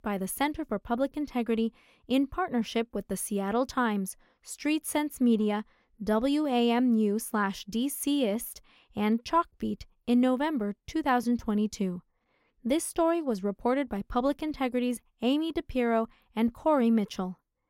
by the Center for Public Integrity in partnership with the Seattle Times Street Sense Media WAMU/DCist and Chalkbeat in November 2022 this story was reported by Public Integrity's Amy DePiro and Corey Mitchell.